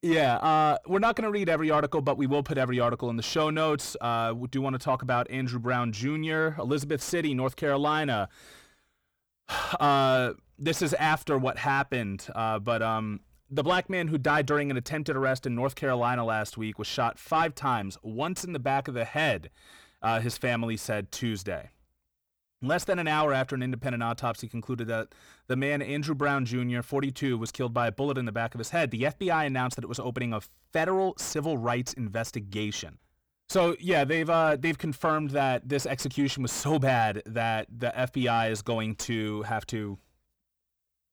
yeah, uh, we're not going to read every article, but we will put every article in the show notes. Uh, we do want to talk about Andrew Brown Jr., Elizabeth City, North Carolina. Uh, this is after what happened, uh, but um, the black man who died during an attempted arrest in North Carolina last week was shot five times, once in the back of the head, uh, his family said Tuesday. Less than an hour after an independent autopsy concluded that the man Andrew Brown Jr., 42, was killed by a bullet in the back of his head, the FBI announced that it was opening a federal civil rights investigation. So, yeah, they've uh, they've confirmed that this execution was so bad that the FBI is going to have to